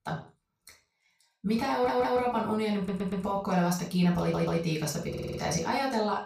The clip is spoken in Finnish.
Mitä Euroopan unionin poukkoilevasta Kiinan politiikasta pitäisi ajatella